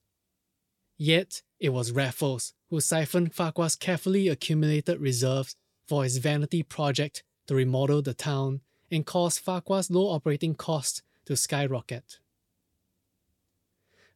Yet, it was Raffles who siphoned Faqua's carefully accumulated reserves for his vanity project. To remodel the town and cause farquhar's low operating costs to skyrocket